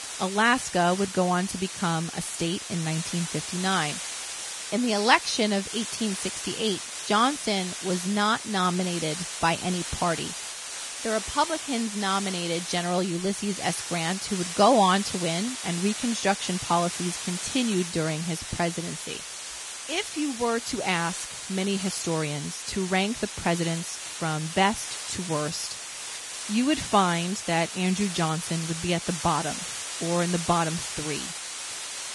Alaska would go on to become a state in 1959. In the election of 1868, Johnson was not nominated by any party. The Republicans nominated General Ulysses S. Grant, who would go on to win, and Reconstruction policies continued during his presidency. If you were to ask many historians to rank the presidents from best to worst, you would find that Andrew Johnson would be at the bottom or in the bottom three.